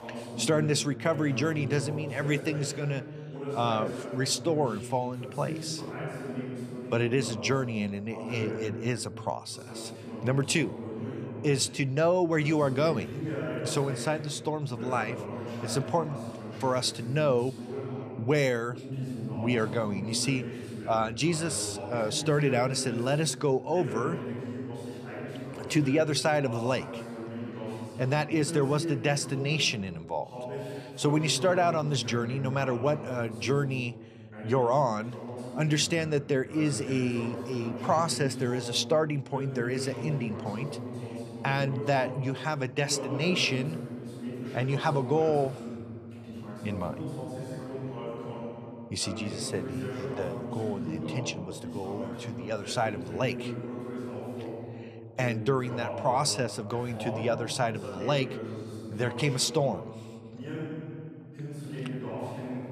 Starting this recovery journey doesn't mean everything's gonna uh, restore and fall into place. But it is a journey and it, it is a process. Number two is to know where you are going. So, inside the storms of life, it's important for us to know where we are going. You see, uh, Jesus uh, started out and said, Let us go over. To the other side of the lake, and that is there was the destination involved. So when you start out on this journey, no matter what uh, journey you're on, understand that there is a a process, there is a starting point, there is an ending point, and that you have a destination and you have a goal in mind. You see, Jesus said he, the goal and the intention was to go over to the other side of the lake. And during that process of going to the other side of the lake, there came a storm.